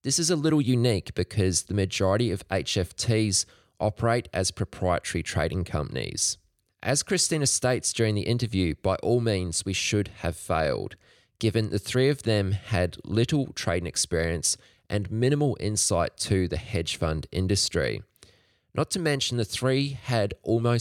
This is a little unique because the majority of HFTs operate as proprietary trading companies. As Christina states during the interview, by all means we should have failed, given the three of them had little trading experience and minimal insight to the hedge fund industry. Not to mention the three had